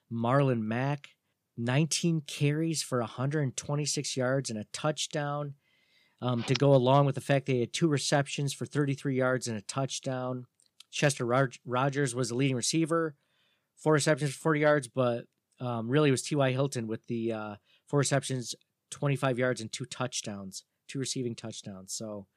Marlon Mack, 19 carries for 126 yards and a touchdown. Um, to go along with the fact that he had two receptions for 33 yards and a touchdown, Chester Rod- Rogers was the leading receiver. Four receptions forty yards, but um, really it was T.Y. Hilton with the uh, four receptions, twenty-five yards, and two touchdowns, two receiving touchdowns. So